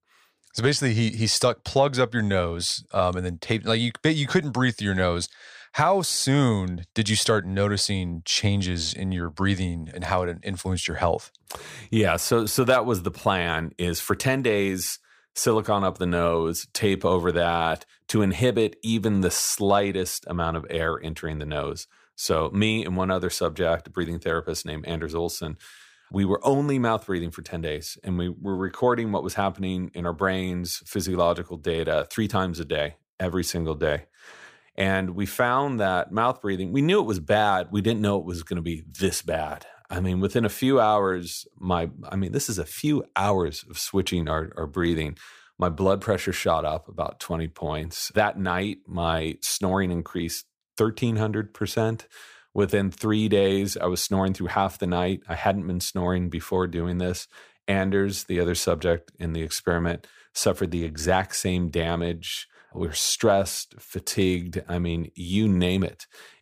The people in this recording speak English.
So basically, he he stuck plugs up your nose um, and then taped like you you couldn't breathe through your nose. How soon did you start noticing changes in your breathing and how it influenced your health? Yeah. So so that was the plan is for 10 days, silicon up the nose, tape over that to inhibit even the slightest amount of air entering the nose. So me and one other subject, a breathing therapist named Anders Olson, we were only mouth breathing for 10 days and we were recording what was happening in our brains, physiological data, three times a day, every single day. And we found that mouth breathing, we knew it was bad. We didn't know it was going to be this bad. I mean, within a few hours, my, I mean, this is a few hours of switching our, our breathing. My blood pressure shot up about 20 points. That night, my snoring increased 1,300%. Within three days, I was snoring through half the night. I hadn't been snoring before doing this. Anders, the other subject in the experiment, suffered the exact same damage. We're stressed, fatigued. I mean, you name it.